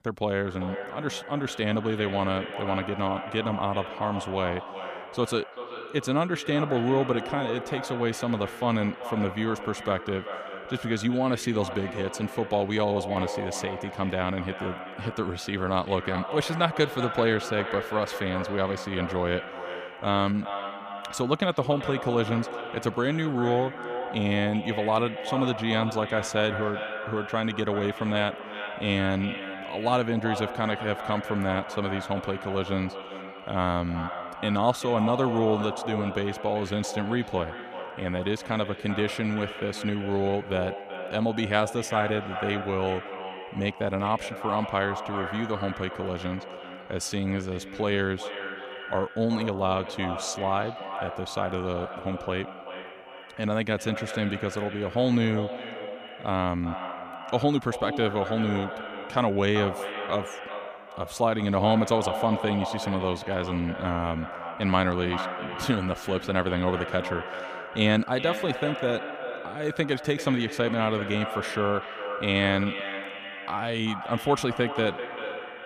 their players, and under, understandably they wanna they wanna get not, get them out of harm's way, so it's a it's an understandable rule, but it kind of it takes away some of the fun and from the viewer's perspective. Just because you want to see those big hits in football, we always want to see the safety come down and hit the, hit the receiver not looking, which is not good for the player's sake, but for us fans, we obviously enjoy it. Um, so, looking at the home plate collisions, it's a brand new rule, and you have a lot of some of the GMs, like I said, who are who are trying to get away from that, and a lot of injuries have kind of have come from that. Some of these home plate collisions, um, and also another rule that's doing baseball is instant replay. And that is kind of a condition with this new rule that MLB has decided that they will make that an option for umpires to review the home plate collisions, as seeing as, as players are only allowed to slide at the side of the home plate. And I think that's interesting because it'll be a whole new, um, a whole new perspective, a whole new kind of way of, of of sliding into home. It's always a fun thing. You see some of those guys in um, in minor leagues doing the flips and everything over the catcher. And I definitely think that I think it takes some of the excitement out of the game for sure. And I unfortunately think that